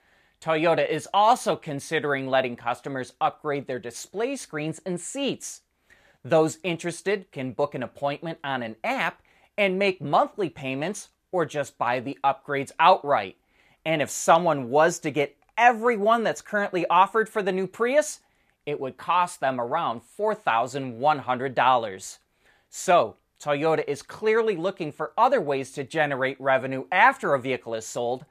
Toyota is also considering letting customers upgrade their display screens and seats. Those interested can book an appointment on an app and make monthly payments or just buy the upgrades outright. And if someone was to get everyone that's currently offered for the new Prius, it would cost them around $4100 so toyota is clearly looking for other ways to generate revenue after a vehicle is sold